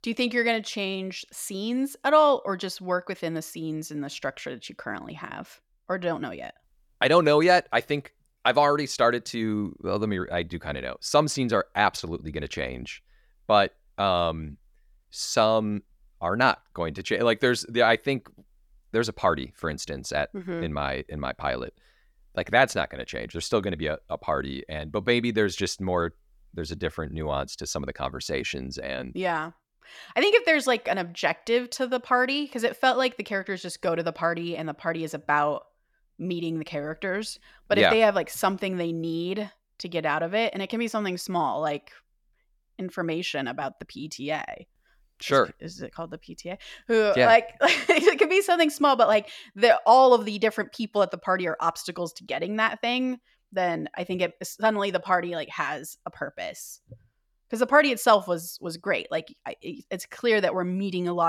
Do you think you're going to change scenes at all, or just work within the scenes and the structure that you currently have, or don't know yet? I don't know yet. I think I've already started to. Well, Let me. Re- I do kind of know some scenes are absolutely going to change, but um, some are not going to change. Like there's the. I think there's a party, for instance, at mm-hmm. in my in my pilot. Like that's not going to change. There's still going to be a, a party, and but maybe there's just more. There's a different nuance to some of the conversations, and yeah, I think if there's like an objective to the party, because it felt like the characters just go to the party, and the party is about meeting the characters but yeah. if they have like something they need to get out of it and it can be something small like information about the pta sure is, is it called the pta who yeah. like, like it could be something small but like that all of the different people at the party are obstacles to getting that thing then i think it suddenly the party like has a purpose because the party itself was was great. Like I, it's clear that we're meeting a